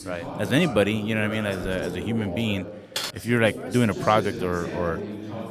as anybody, you know what I mean? As a, as a human being, if you're like doing a project or or